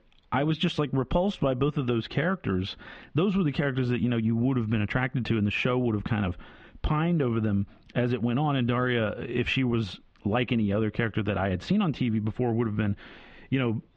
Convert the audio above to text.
i was just like repulsed by both of those characters those were the characters that you know you would have been attracted to and the show would have kind of pined over them as it went on and daria if she was like any other character that I had seen on TV before, would have been, you know,